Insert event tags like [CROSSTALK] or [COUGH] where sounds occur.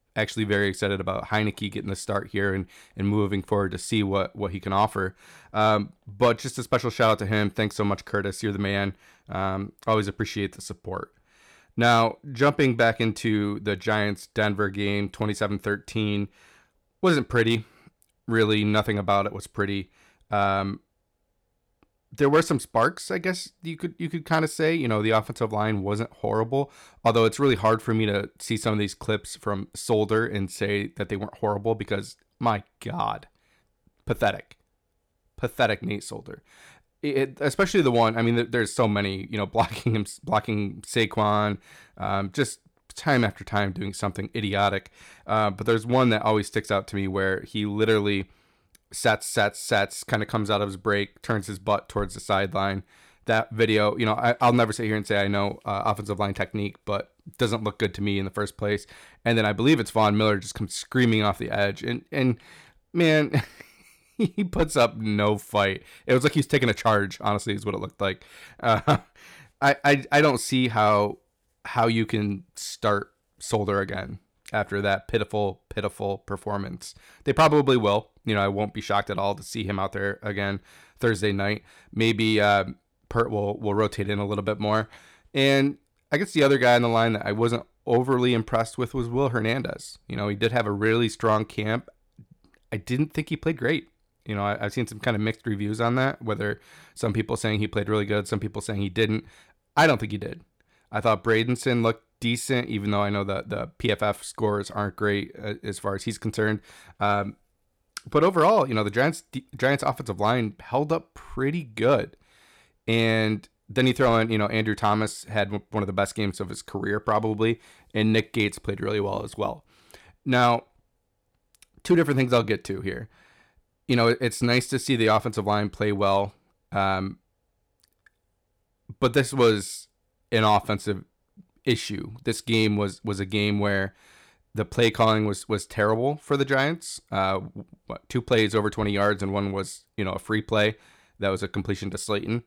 actually very excited about Heineke getting the start here and and moving forward to see what what he can offer. Um, but just a special shout out to him. Thanks so much, Curtis. You're the man. Um, always appreciate the support. Now jumping back into the Giants Denver game, twenty seven thirteen wasn't pretty. Really, nothing about it was pretty. Um, there were some sparks, I guess you could you could kind of say. You know, the offensive line wasn't horrible, although it's really hard for me to see some of these clips from Solder and say that they weren't horrible because my god, pathetic, pathetic Nate Solder. It, especially the one. I mean, there's so many. You know, blocking him, blocking Saquon, um, just time after time doing something idiotic uh, but there's one that always sticks out to me where he literally sets sets sets kind of comes out of his break turns his butt towards the sideline that video you know I, I'll never sit here and say I know uh, offensive line technique but doesn't look good to me in the first place and then I believe it's Vaughn Miller just comes screaming off the edge and and man [LAUGHS] he puts up no fight it was like he's taking a charge honestly is what it looked like uh, I, I I don't see how how you can start solder again after that pitiful, pitiful performance. They probably will. You know, I won't be shocked at all to see him out there again Thursday night. Maybe uh Pert will will rotate in a little bit more. And I guess the other guy on the line that I wasn't overly impressed with was Will Hernandez. You know, he did have a really strong camp. I didn't think he played great. You know, I, I've seen some kind of mixed reviews on that, whether some people saying he played really good, some people saying he didn't. I don't think he did. I thought Bradenson looked decent, even though I know that the PFF scores aren't great uh, as far as he's concerned. Um, but overall, you know, the Giants, Giants offensive line held up pretty good. And then you throw in, you know, Andrew Thomas had one of the best games of his career, probably, and Nick Gates played really well as well. Now, two different things I'll get to here. You know, it's nice to see the offensive line play well, um, but this was. An offensive issue. This game was was a game where the play calling was was terrible for the Giants. Uh two plays over twenty yards and one was you know a free play that was a completion to Slayton.